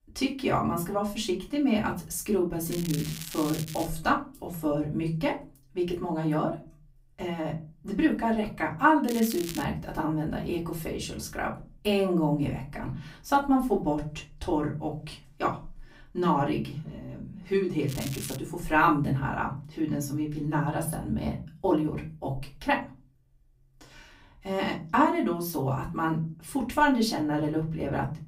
tycker jag man ska vara försiktig med att skrubba sin hud för ofta och för mycket. Vilket många gör. Det brukar räcka alldeles utmärkt att använda Ecofacial Scrub en gång i veckan. Så att man får bort torr och ja, narig hud. helt enkelt Så att du får fram den här huden som vi vill nära sen med oljor och kräm. Eh, är det då så att man fortfarande känner eller upplever att,